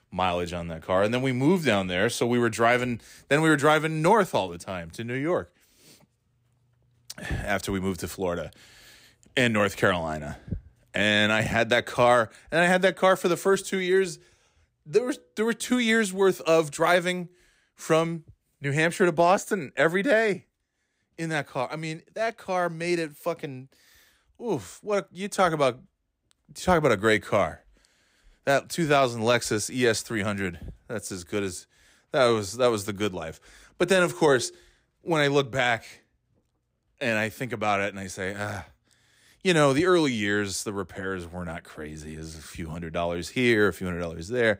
mileage on that car, and then we moved down there, so we were driving. Then we were driving north all the time to New York after we moved to Florida and North Carolina. And I had that car, and I had that car for the first two years. There was there were two years worth of driving from New Hampshire to Boston every day in that car. I mean, that car made it fucking, oof! What you talk about? Talk about a great car. That two thousand Lexus ES three hundred. That's as good as that was. That was the good life. But then, of course, when I look back and I think about it, and I say, ah you know, the early years, the repairs were not crazy as a few hundred dollars here, a few hundred dollars there.